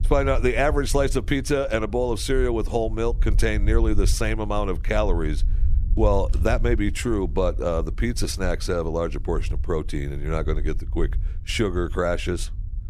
it's fine. find the average slice of pizza and a bowl of cereal with whole milk contain nearly the same amount of calories. Well, that may be true, but uh, the pizza snacks have a larger portion of protein, and you're not going to get the quick sugar crashes